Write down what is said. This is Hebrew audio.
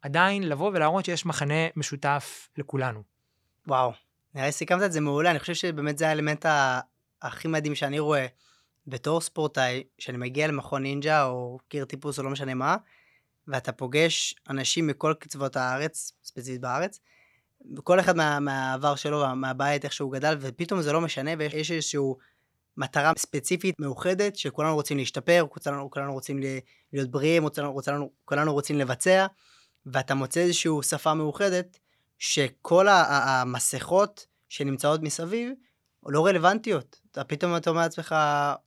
עדיין לבוא ולהראות שיש מחנה משותף לכולנו. וואו, נראה לי סיכמת את זה מעולה, אני חושב שבאמת זה האלמנט ה- הכי מדהים שאני רואה בתור ספורטאי, כשאני מגיע למכון נינג'ה או קיר טיפוס או לא משנה מה. ואתה פוגש אנשים מכל קצוות הארץ, ספציפית בארץ, וכל אחד מה, מהעבר שלו, מהבית, איך שהוא גדל, ופתאום זה לא משנה, ויש איזושהי מטרה ספציפית מאוחדת, שכולנו רוצים להשתפר, כולנו רוצים להיות בריאים, כולנו רוצים לבצע, ואתה מוצא איזושהי שפה מאוחדת, שכל המסכות שנמצאות מסביב, לא רלוונטיות. פתאום אתה אומר לעצמך,